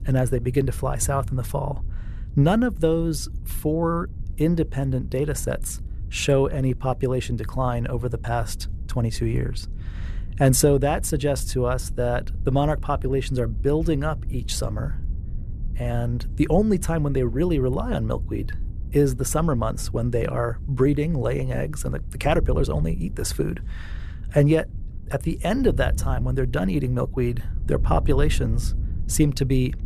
and as they begin to fly south in the fall, none of those four independent data sets show any population decline over the past 22 years. And so that suggests to us that the monarch populations are building up each summer, and the only time when they really rely on milkweed is the summer months when they are breeding, laying eggs, and the, the caterpillars only eat this food. And yet, at the end of that time, when they're done eating milkweed, their populations seem to be